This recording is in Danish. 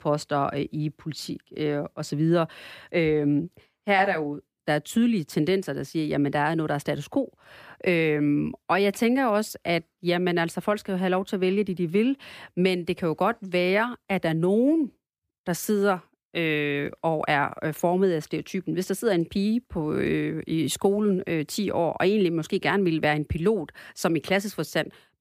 øh, i politik øh, og så videre. Øh, Her er der jo der er tydelige tendenser, der siger, at der er noget, der er status quo. Øhm, og jeg tænker også, at jamen, altså, folk skal have lov til at vælge, det de vil. Men det kan jo godt være, at der er nogen, der sidder øh, og er formet af stereotypen. Hvis der sidder en pige på, øh, i skolen ti øh, 10 år, og egentlig måske gerne vil være en pilot, som i klassisk forstand